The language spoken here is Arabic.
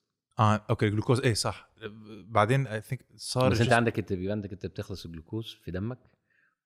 اه اوكي جلوكوز ايه صح بعدين اي ثينك صار بس انت جسم... عندك انت عندك انت بتخلص الجلوكوز في دمك